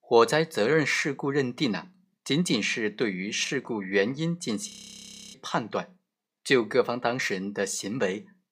火灾责任事故认定呢、啊，仅仅是对于事故原因进行判断，就各方当事人的行为